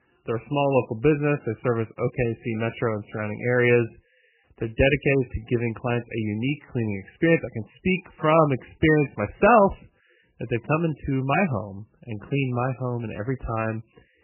They're a small local business. They service OKC metro and surrounding areas. They're dedicated to giving clients a unique cleaning experience. I can speak from experience myself that they've come into my home and clean my home and every time